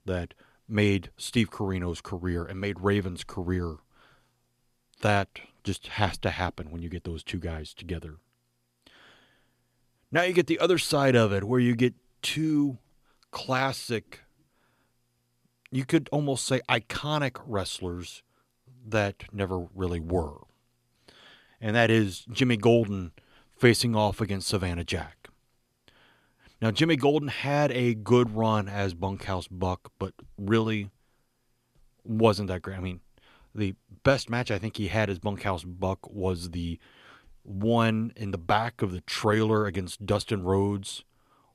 that made Steve Carino's career and made Raven's career. That just has to happen when you get those two guys together. Now you get the other side of it where you get two classic, you could almost say iconic wrestlers that never really were. And that is Jimmy Golden facing off against Savannah Jack. Now, Jimmy Golden had a good run as Bunkhouse Buck, but really wasn't that great. I mean, the best match I think he had as bunkhouse buck was the one in the back of the trailer against Dustin Rhodes,